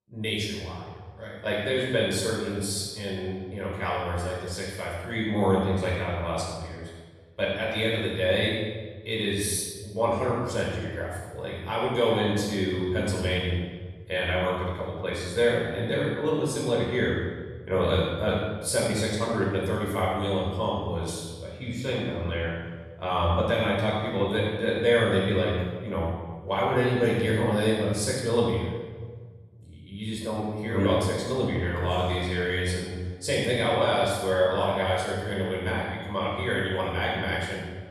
nationwide. Right. Like, there's been surgeons in, you know, calibers like the 6.5 Creed more and things like that in the last couple of years. But at the end of the day, it is 100% geographical. Like, I would go into Pennsylvania, and I worked at a couple of places there, and, and they're a little bit similar to here. You know, a, a 7600 and a 35 wheel and pump was a huge thing down there. Um, but then I'd talk to people that, that there, and they'd be like, you know, why would anybody deer hunt with anything but a six millimeter? You just don't hear right. about six millimeter in a lot of these areas. And same thing out West where a lot of guys are 300 wood mag. You come out here and you want a Magnum action